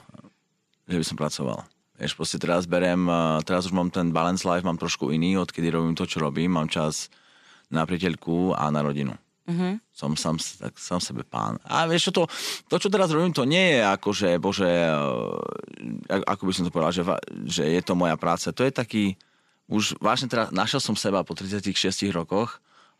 že by som pracoval. Vieš, proste teraz beriem, teraz už mám ten balance life, mám trošku iný, odkedy robím to, čo robím, mám čas na priateľku a na rodinu. Mm-hmm. Som sám sebe, pán. A vieš, čo to, to, čo teraz robím, to nie je, akože, bože, a, ako by som to povedal, že, že je to moja práca. To je taký, už vážne teraz, našiel som seba po 36 rokoch